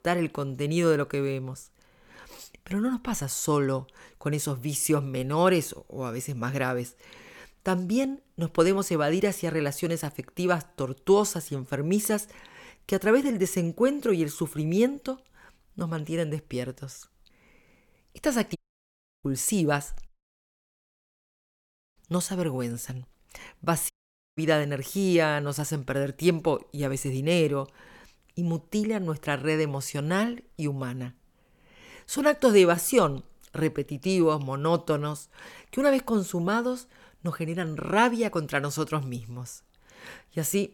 el contenido de lo que vemos. Pero no nos pasa solo con esos vicios menores o a veces más graves. También nos podemos evadir hacia relaciones afectivas tortuosas y enfermizas que a través del desencuentro y el sufrimiento nos mantienen despiertos. Estas actividades compulsivas, nos avergüenzan. Vacían vida de energía, nos hacen perder tiempo y a veces dinero, y mutilan nuestra red emocional y humana. Son actos de evasión, repetitivos, monótonos, que una vez consumados nos generan rabia contra nosotros mismos. Y así